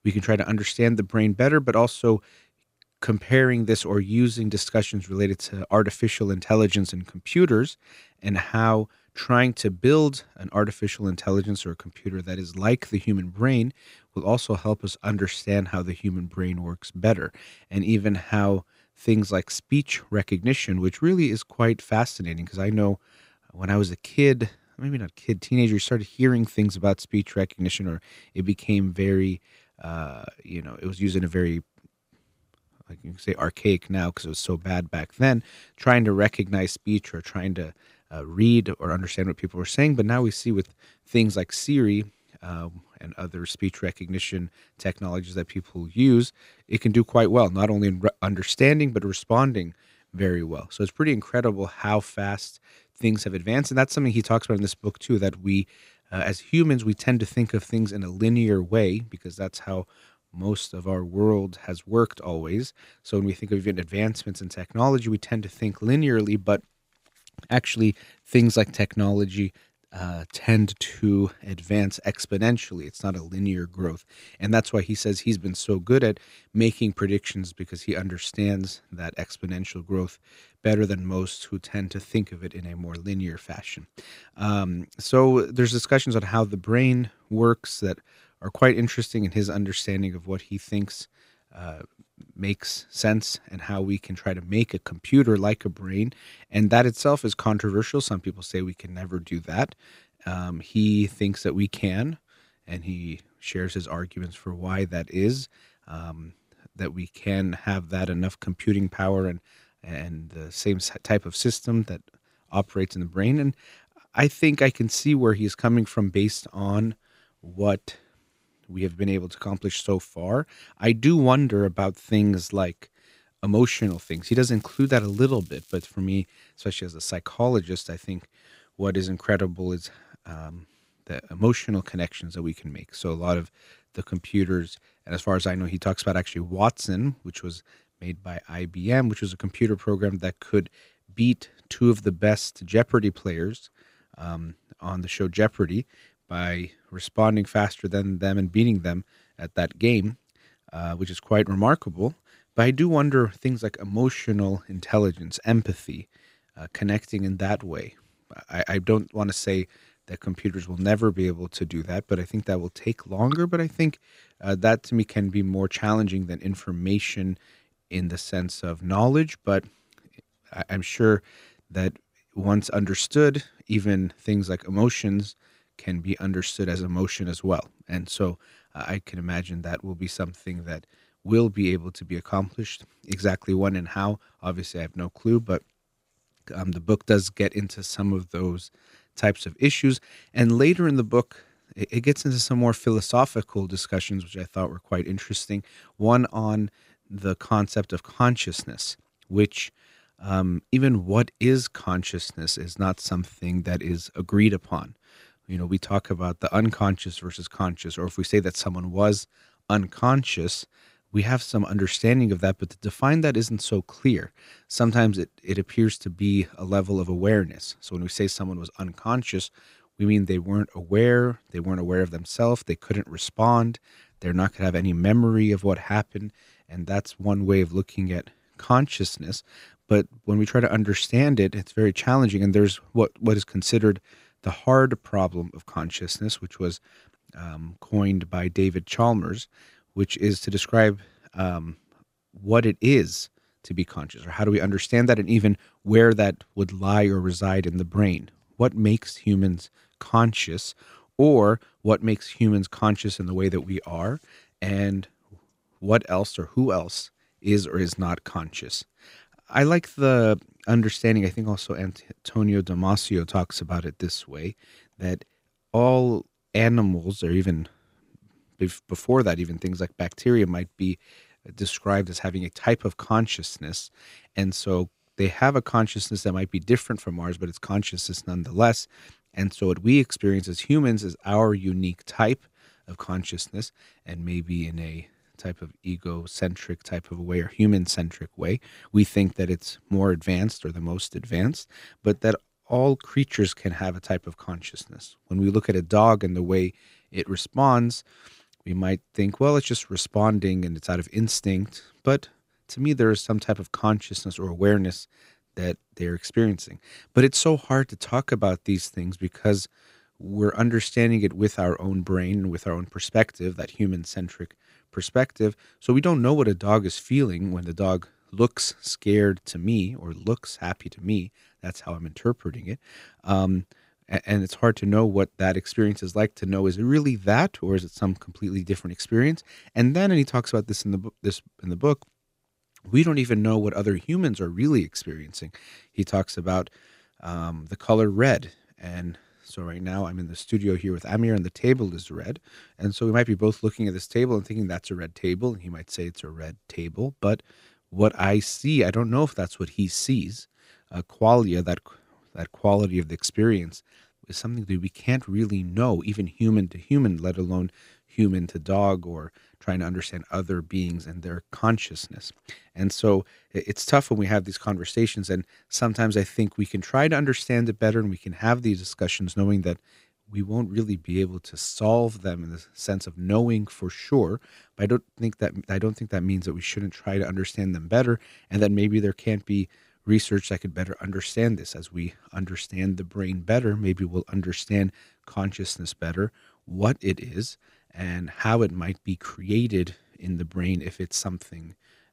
we can try to understand the brain better, but also comparing this or using discussions related to artificial intelligence and computers, and how trying to build an artificial intelligence or a computer that is like the human brain will also help us understand how the human brain works better. And even how things like speech recognition, which really is quite fascinating because I know. When I was a kid, maybe not a kid, teenager, you started hearing things about speech recognition, or it became very, uh, you know, it was used in a very, like you can say, archaic now because it was so bad back then, trying to recognize speech or trying to uh, read or understand what people were saying. But now we see with things like Siri um, and other speech recognition technologies that people use, it can do quite well, not only in re- understanding, but responding very well. So it's pretty incredible how fast. Things have advanced. And that's something he talks about in this book, too. That we, uh, as humans, we tend to think of things in a linear way because that's how most of our world has worked always. So when we think of even advancements in technology, we tend to think linearly, but actually, things like technology. Uh, tend to advance exponentially it's not a linear growth and that's why he says he's been so good at making predictions because he understands that exponential growth better than most who tend to think of it in a more linear fashion um, so there's discussions on how the brain works that are quite interesting in his understanding of what he thinks uh, makes sense, and how we can try to make a computer like a brain, and that itself is controversial. Some people say we can never do that. Um, he thinks that we can, and he shares his arguments for why that is—that um, we can have that enough computing power and and the same type of system that operates in the brain. And I think I can see where he's coming from based on what. We have been able to accomplish so far. I do wonder about things like emotional things. He does include that a little bit, but for me, especially as a psychologist, I think what is incredible is um, the emotional connections that we can make. So, a lot of the computers, and as far as I know, he talks about actually Watson, which was made by IBM, which was a computer program that could beat two of the best Jeopardy players um, on the show Jeopardy! By responding faster than them and beating them at that game, uh, which is quite remarkable. But I do wonder things like emotional intelligence, empathy, uh, connecting in that way. I, I don't wanna say that computers will never be able to do that, but I think that will take longer. But I think uh, that to me can be more challenging than information in the sense of knowledge. But I'm sure that once understood, even things like emotions, can be understood as emotion as well. And so uh, I can imagine that will be something that will be able to be accomplished. Exactly when and how, obviously, I have no clue, but um, the book does get into some of those types of issues. And later in the book, it, it gets into some more philosophical discussions, which I thought were quite interesting. One on the concept of consciousness, which um, even what is consciousness is not something that is agreed upon. You know, we talk about the unconscious versus conscious, or if we say that someone was unconscious, we have some understanding of that, but to define that isn't so clear. Sometimes it it appears to be a level of awareness. So when we say someone was unconscious, we mean they weren't aware, they weren't aware of themselves, they couldn't respond, they're not gonna have any memory of what happened, and that's one way of looking at consciousness. But when we try to understand it, it's very challenging. And there's what what is considered the hard problem of consciousness, which was um, coined by David Chalmers, which is to describe um, what it is to be conscious, or how do we understand that, and even where that would lie or reside in the brain. What makes humans conscious, or what makes humans conscious in the way that we are, and what else, or who else, is or is not conscious? I like the. Understanding, I think also Antonio Damasio talks about it this way that all animals, or even before that, even things like bacteria might be described as having a type of consciousness. And so they have a consciousness that might be different from ours, but it's consciousness nonetheless. And so what we experience as humans is our unique type of consciousness, and maybe in a Type of egocentric type of way or human-centric way, we think that it's more advanced or the most advanced, but that all creatures can have a type of consciousness. When we look at a dog and the way it responds, we might think, "Well, it's just responding and it's out of instinct." But to me, there is some type of consciousness or awareness that they are experiencing. But it's so hard to talk about these things because we're understanding it with our own brain and with our own perspective—that human-centric. Perspective, so we don't know what a dog is feeling when the dog looks scared to me or looks happy to me. That's how I'm interpreting it, um, and, and it's hard to know what that experience is like. To know is it really that, or is it some completely different experience? And then, and he talks about this in the book. Bu- this in the book, we don't even know what other humans are really experiencing. He talks about um, the color red and. So right now I'm in the studio here with Amir and the table is red. And so we might be both looking at this table and thinking that's a red table and he might say it's a red table, but what I see, I don't know if that's what he sees, a uh, qualia that that quality of the experience is something that we can't really know even human to human let alone human to dog or trying to understand other beings and their consciousness and so it's tough when we have these conversations and sometimes i think we can try to understand it better and we can have these discussions knowing that we won't really be able to solve them in the sense of knowing for sure but i don't think that i don't think that means that we shouldn't try to understand them better and that maybe there can't be research that could better understand this as we understand the brain better maybe we'll understand consciousness better what it is and how it might be created in the brain if it's something